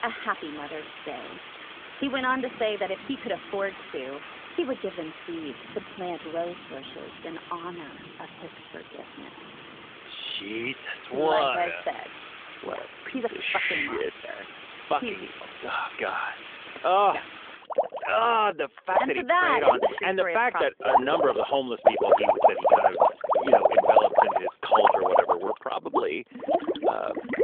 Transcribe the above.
a happy Mother's Day. He went on to say that if he could afford to, he would give them seeds to plant rose bushes in honor of his forgiveness. Jesus, what? Like I said, a, what yeah. a piece of shit. He's a fucking shit. monster. Fucking, He's evil. Oh God. Oh. Yeah. Oh, the fact that, so he that he preyed on, the true and, story and the fact of that a number of the homeless people he that he kind of you know enveloped into his cult or whatever were probably. Uh,